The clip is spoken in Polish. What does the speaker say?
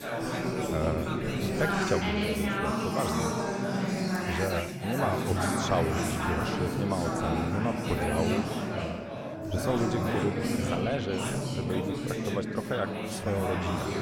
I taki chciałbym, żeby był świat poważnie, że nie ma odstrzału ludzi gorszych, nie ma oceny, nie ma podziałów, że są ludzie, którzy zależy, żeby innych traktować trochę jak swoją rodzinę.